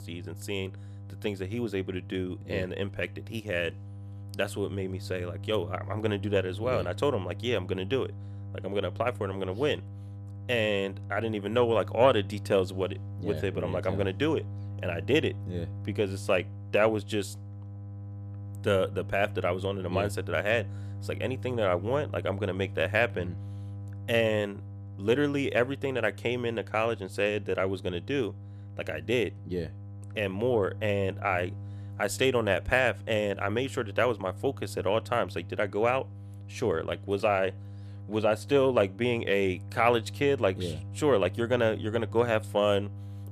and seeing, the things that he was able to do yeah. and the impact that he had, that's what made me say like, "Yo, I'm going to do that as well." Yeah. And I told him like, "Yeah, I'm going to do it. Like, I'm going to apply for it. I'm going to win." And I didn't even know like all the details of what it, yeah, with it, but I'm details. like, "I'm going to do it," and I did it. Yeah. Because it's like that was just the the path that I was on and the mindset yeah. that I had. It's like anything that I want, like I'm going to make that happen. Mm. And literally everything that I came into college and said that I was going to do, like I did. Yeah and more and i i stayed on that path and i made sure that that was my focus at all times like did i go out sure like was i was i still like being a college kid like yeah. sure like you're going to you're going to go have fun